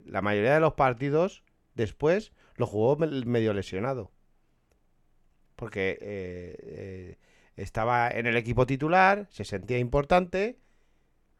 la mayoría de los partidos después lo jugó medio lesionado, porque eh, eh, estaba en el equipo titular, se sentía importante.